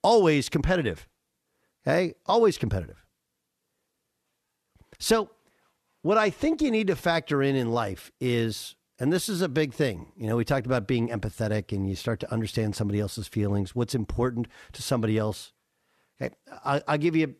always competitive okay always competitive so what I think you need to factor in in life is and this is a big thing you know we talked about being empathetic and you start to understand somebody else's feelings what's important to somebody else okay i I'll give you